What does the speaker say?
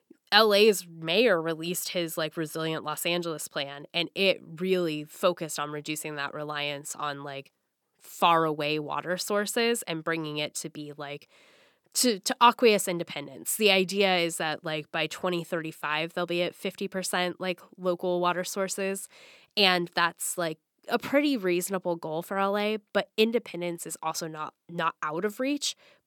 LA's mayor released his like Resilient Los Angeles plan and it really focused on reducing that reliance on like far away water sources and bringing it to be like to to aqueous independence. The idea is that like by 2035 they'll be at 50% like local water sources and that's like a pretty reasonable goal for LA but independence is also not not out of reach